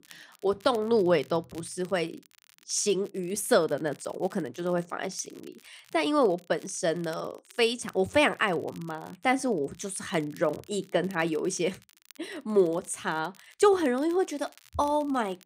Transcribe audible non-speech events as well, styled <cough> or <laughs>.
，我动怒我也都不是会形于色的那种，我可能就是会放在心里。但因为我本身呢，非常我非常爱我妈，但是我就是很容易跟她有一些 <laughs> 摩擦，就很容易会觉得 “Oh my